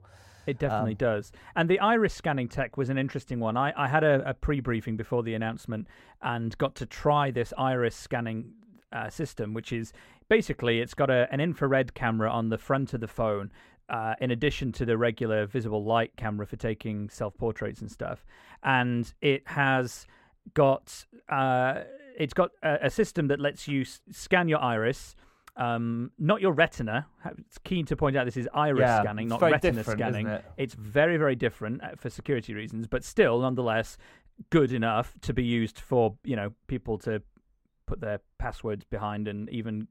It definitely um, does. And the iris scanning tech was an interesting one. I I had a, a pre briefing before the announcement and got to try this iris scanning. Uh, system, which is basically it's got a, an infrared camera on the front of the phone uh, in addition to the regular visible light camera for taking self-portraits and stuff and it has got uh, it's got a, a system that lets you s- scan your iris um, not your retina it's keen to point out this is iris yeah, scanning it's not very retina scanning isn't it? it's very very different for security reasons but still nonetheless good enough to be used for you know people to put their passwords behind and even